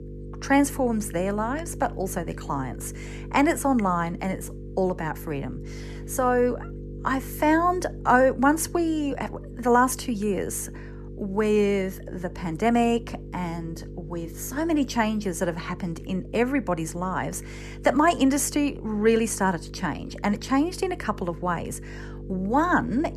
transforms their lives but also their clients and it's online and it's all about freedom. So I found oh once we the last two years with the pandemic and with so many changes that have happened in everybody's lives that my industry really started to change and it changed in a couple of ways. One